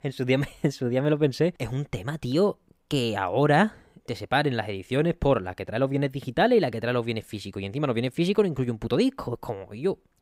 en su día me, en su día me lo pensé. Es un tema, tío, que ahora... Te separen las ediciones por la que trae los bienes digitales y la que trae los bienes físicos. Y encima los bienes físicos no incluye un puto disco. Es como yo.